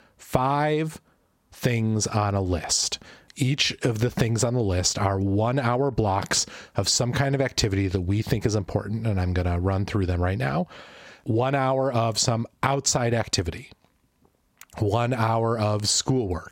five things on a list. Each of the things on the list are one hour blocks of some kind of activity that we think is important, and I'm going to run through them right now. One hour of some outside activity, one hour of